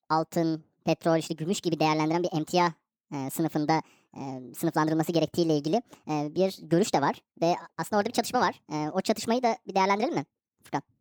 altın, petrol, işte gümüş gibi değerlendiren bir emtia sınıfında sınıflandırılması gerektiğiyle ilgili bir görüş de var ve aslında orada bir çatışma var. O çatışmayı da bir değerlendirelim mi, Furkan?